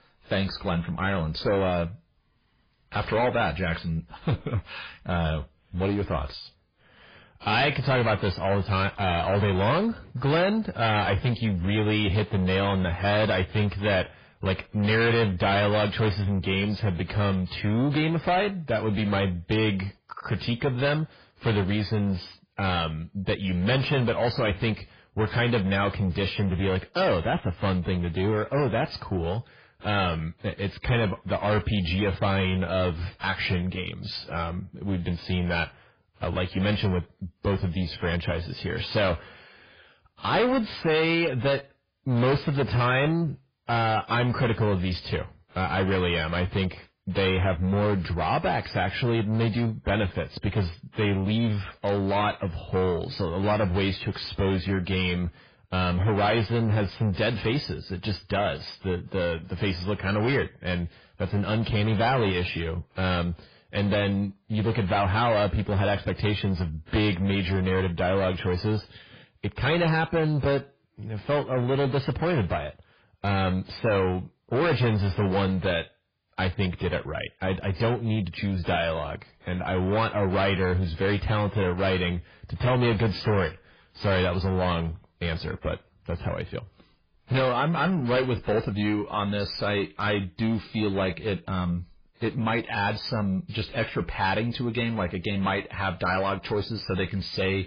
Thanks, Glenn from Ireland. So. Uh, after all that jackson uh, what are your thoughts i could talk about this all the time uh, all day long glenn uh, i think you really hit the nail on the head i think that like narrative dialogue choices in games have become too gamified that would be my big critique of them for the reasons um, that you mentioned but also i think we're kind of now conditioned to be like oh that's a fun thing to do or oh that's cool um, it's kind of the RPGifying of action games. Um, we've been seeing that, uh, like you mentioned, with both of these franchises here. So I would say that most of the time, uh, I'm critical of these two. Uh, I really am. I think they have more drawbacks, actually, than they do benefits because they leave a lot of holes, a lot of ways to expose your game. Um, Horizon has some dead faces. It just does. The, the, the faces look kind of weird. And that's an uncanny valley issue. Um, and then you look at Valhalla, people had expectations of big, major narrative dialogue choices. It kind of happened, but I felt a little disappointed by it. Um, so Origins is the one that I think did it right. I, I don't need to choose dialogue. And I want a writer who's very talented at writing to tell me a good story. Sorry, that was a long answer but that's how i feel no i'm i'm right with both of you on this i i do feel like it um it might add some just extra padding to a game like a game might have dialogue choices so they can say